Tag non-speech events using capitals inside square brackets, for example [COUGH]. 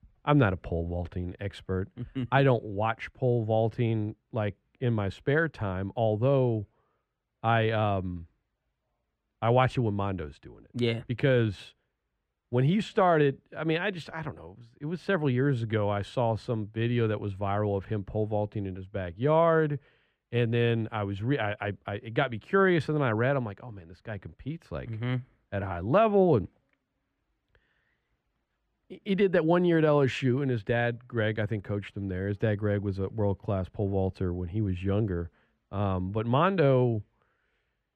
I'm not a pole vaulting expert. [LAUGHS] I don't watch pole vaulting like in my spare time, although I um, I watch it when Mondo's doing it. Yeah, because when he started, I mean I just I don't know, it was, it was several years ago I saw some video that was viral of him pole vaulting in his backyard and then i was re- I, I, I it got me curious and then i read i'm like oh man this guy competes like mm-hmm. at a high level and he did that one year at lsu and his dad greg i think coached him there his dad greg was a world-class pole vaulter when he was younger um, but mondo